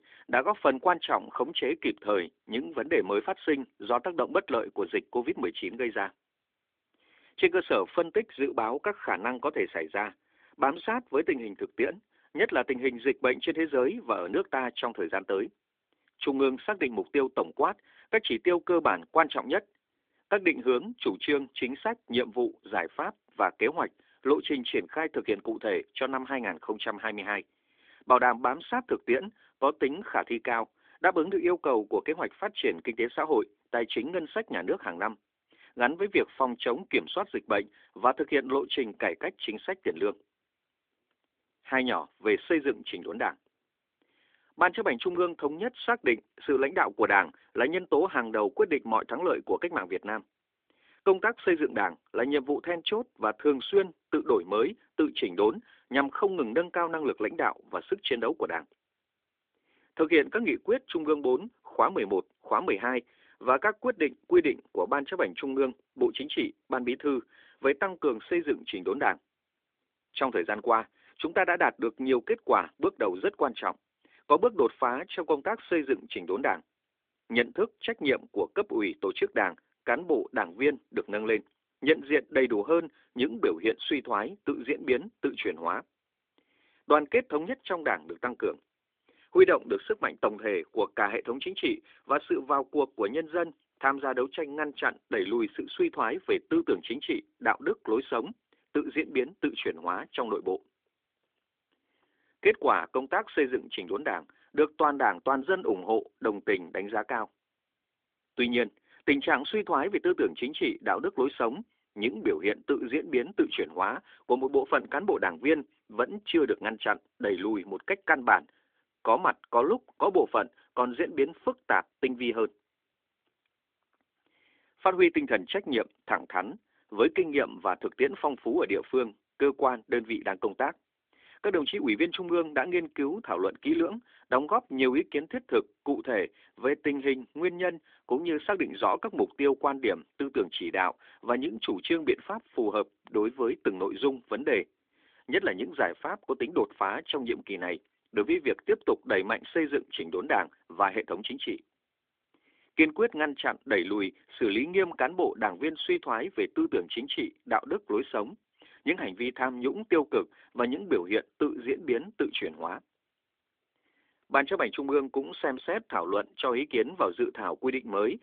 đã góp phần quan trọng khống chế kịp thời những vấn đề mới phát sinh do tác động bất lợi của dịch Covid-19 gây ra. Trên cơ sở phân tích dự báo các khả năng có thể xảy ra, bám sát với tình hình thực tiễn, nhất là tình hình dịch bệnh trên thế giới và ở nước ta trong thời gian tới, Trung ương xác định mục tiêu tổng quát, các chỉ tiêu cơ bản quan trọng nhất, các định hướng chủ trương, chính sách, nhiệm vụ, giải pháp và kế hoạch lộ trình triển khai thực hiện cụ thể cho năm 2022, bảo đảm bám sát thực tiễn, có tính khả thi cao, đáp ứng được yêu cầu của kế hoạch phát triển kinh tế xã hội, tài chính ngân sách nhà nước hàng năm, gắn với việc phòng chống kiểm soát dịch bệnh và thực hiện lộ trình cải cách chính sách tiền lương. Hai nhỏ về xây dựng trình đốn đảng Ban chấp hành Trung ương thống nhất xác định sự lãnh đạo của Đảng là nhân tố hàng đầu quyết định mọi thắng lợi của cách mạng Việt Nam công tác xây dựng đảng là nhiệm vụ then chốt và thường xuyên tự đổi mới, tự chỉnh đốn nhằm không ngừng nâng cao năng lực lãnh đạo và sức chiến đấu của đảng. Thực hiện các nghị quyết Trung ương 4, khóa 11, khóa 12 và các quyết định quy định của Ban chấp hành Trung ương, Bộ Chính trị, Ban Bí thư với tăng cường xây dựng chỉnh đốn đảng. Trong thời gian qua, chúng ta đã đạt được nhiều kết quả bước đầu rất quan trọng, có bước đột phá trong công tác xây dựng chỉnh đốn đảng. Nhận thức trách nhiệm của cấp ủy tổ chức đảng cán bộ đảng viên được nâng lên, nhận diện đầy đủ hơn những biểu hiện suy thoái, tự diễn biến, tự chuyển hóa. Đoàn kết thống nhất trong đảng được tăng cường. Huy động được sức mạnh tổng thể của cả hệ thống chính trị và sự vào cuộc của nhân dân tham gia đấu tranh ngăn chặn, đẩy lùi sự suy thoái về tư tưởng chính trị, đạo đức, lối sống, tự diễn biến, tự chuyển hóa trong nội bộ. Kết quả công tác xây dựng chỉnh đốn đảng được toàn đảng toàn dân ủng hộ, đồng tình đánh giá cao. Tuy nhiên, tình trạng suy thoái về tư tưởng chính trị, đạo đức lối sống, những biểu hiện tự diễn biến, tự chuyển hóa của một bộ phận cán bộ đảng viên vẫn chưa được ngăn chặn, đẩy lùi một cách căn bản. Có mặt, có lúc, có bộ phận còn diễn biến phức tạp, tinh vi hơn. Phát huy tinh thần trách nhiệm, thẳng thắn, với kinh nghiệm và thực tiễn phong phú ở địa phương, cơ quan, đơn vị đang công tác. Các đồng chí ủy viên trung ương đã nghiên cứu thảo luận kỹ lưỡng, đóng góp nhiều ý kiến thiết thực, cụ thể về tình hình, nguyên nhân cũng như xác định rõ các mục tiêu quan điểm, tư tưởng chỉ đạo và những chủ trương biện pháp phù hợp đối với từng nội dung vấn đề, nhất là những giải pháp có tính đột phá trong nhiệm kỳ này đối với việc tiếp tục đẩy mạnh xây dựng chỉnh đốn Đảng và hệ thống chính trị. Kiên quyết ngăn chặn, đẩy lùi, xử lý nghiêm cán bộ đảng viên suy thoái về tư tưởng chính trị, đạo đức, lối sống những hành vi tham nhũng tiêu cực và những biểu hiện tự diễn biến tự chuyển hóa. Ban chấp hành Trung ương cũng xem xét thảo luận cho ý kiến vào dự thảo quy định mới